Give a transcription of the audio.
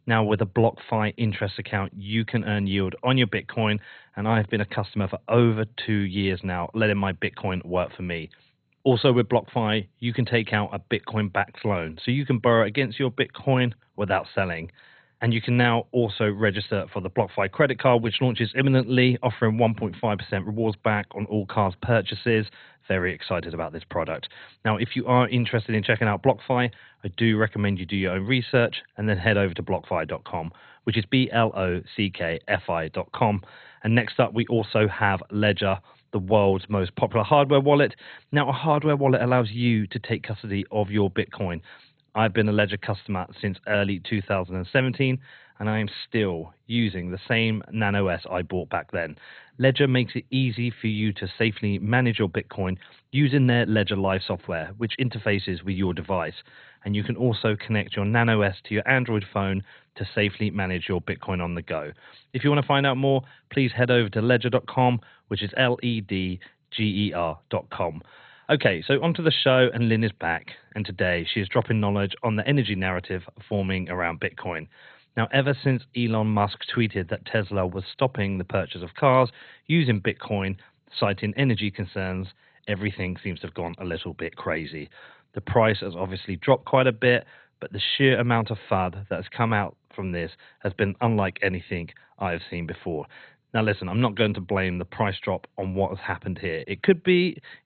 Now, with a BlockFi interest account, you can earn yield on your Bitcoin. And I've been a customer for over two years now, letting my Bitcoin work for me. Also, with BlockFi, you can take out a Bitcoin backed loan. So you can borrow against your Bitcoin without selling. And you can now also register for the BlockFi credit card, which launches imminently, offering 1.5% rewards back on all cards purchases. Very excited about this product. Now, if you are interested in checking out BlockFi, I do recommend you do your own research and then head over to BlockFi.com, which is B L O C K F I.com. And next up, we also have Ledger, the world's most popular hardware wallet. Now, a hardware wallet allows you to take custody of your Bitcoin. I've been a Ledger customer since early 2017, and I am still using the same Nano S I bought back then. Ledger makes it easy for you to safely manage your Bitcoin using their Ledger Live software, which interfaces with your device. And you can also connect your Nano S to your Android phone to safely manage your Bitcoin on the go. If you want to find out more, please head over to ledger.com, which is L E D G E R.com. Okay, so onto the show, and Lynn is back. And today she is dropping knowledge on the energy narrative forming around Bitcoin. Now, ever since Elon Musk tweeted that Tesla was stopping the purchase of cars using Bitcoin, citing energy concerns, everything seems to have gone a little bit crazy. The price has obviously dropped quite a bit, but the sheer amount of FUD that has come out from this has been unlike anything I have seen before. Now, listen, I'm not going to blame the price drop on what has happened here. It could be,